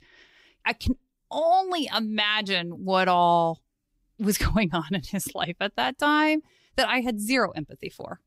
i can only imagine what all was going on in his life at that time that i had zero empathy for